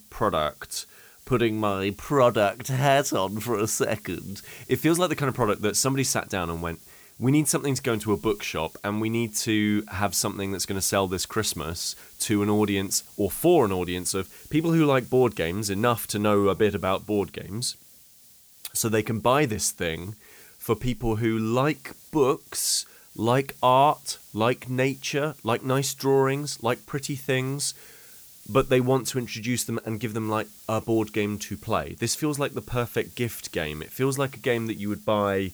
product putting my product hat on for a second. It feels like the kind of product that somebody sat down and went, "We need something to go into a bookshop and we need to have something that's going to sell this Christmas to an audience or for an audience of people who like board games enough to know a bit about board games so they can buy this thing for people who like books, like art, like nature, like nice drawings, like pretty things, but they want to introduce them and give them like a board game to play. This feels like the perfect gift game. It feels like a game that you would buy